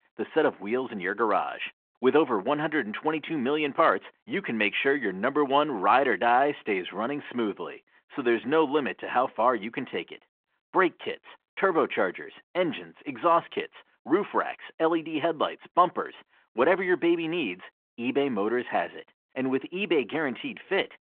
the set of wheels in your garage. With over 122 million parts, you can make sure your number one ride or die stays running smoothly, so there's no limit to how far you can take it. Brake kits, turbochargers, engines, exhaust kits, roof racks, LED headlights, bumpers, whatever your baby needs, eBay Motors has it. And with eBay Guaranteed Fit,